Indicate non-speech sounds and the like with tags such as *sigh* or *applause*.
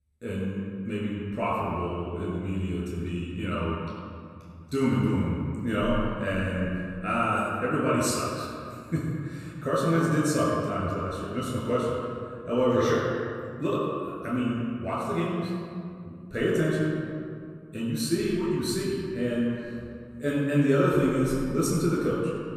and maybe profitable in the media to be you know doom and gloom, you know, and uh everybody sucks. *laughs* Carson Wentz did suck at times last year. There's no question. However, sure. look, I mean, watch the games, pay attention, and you see what you see, and and and the other thing is listen to the coach.